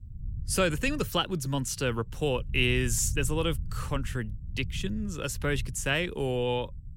So the thing with the Flatwoods Monster report is there's a lot of contradictions, I suppose you could say, or